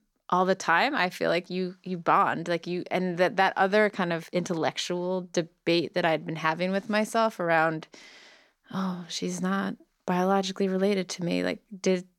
all the time i feel like you you bond like you and that that other kind of intellectual debate that i'd been having with myself around oh she's not biologically related to me like did